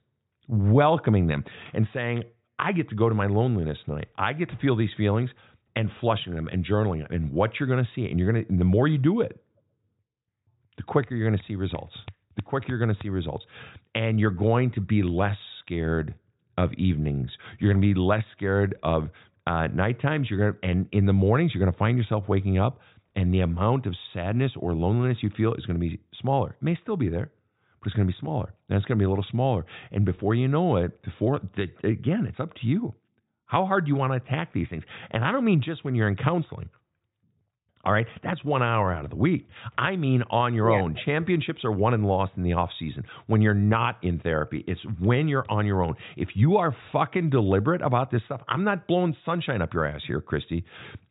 welcoming them and saying i get to go to my loneliness tonight i get to feel these feelings and flushing them and journaling them and what you're going to see and you're going to the more you do it the quicker you're going to see results Quick, you're going to see results and you're going to be less scared of evenings. You're going to be less scared of uh, night times. You're going to, and in the mornings, you're going to find yourself waking up, and the amount of sadness or loneliness you feel is going to be smaller. It may still be there, but it's going to be smaller. And it's going to be a little smaller. And before you know it, before, again, it's up to you how hard do you want to attack these things. And I don't mean just when you're in counseling. All right, that's one hour out of the week. I mean, on your yeah. own. Championships are won and lost in the off season when you're not in therapy. It's when you're on your own. If you are fucking deliberate about this stuff, I'm not blowing sunshine up your ass here, Christy.